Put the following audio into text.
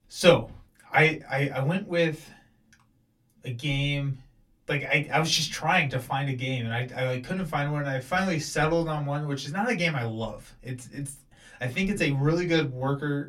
So, I, I I went with a game, like I, I was just trying to find a game and I, I I couldn't find one. and I finally settled on one, which is not a game I love. It's it's I think it's a really good worker